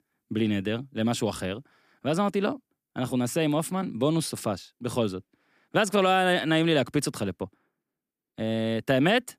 בלי נדר, למשהו אחר. ואז אמרתי, לא, אנחנו נעשה עם הופמן בונוס סופש, בכל זאת. ואז כבר לא היה נעים לי להקפיץ אותך לפה. את האמת?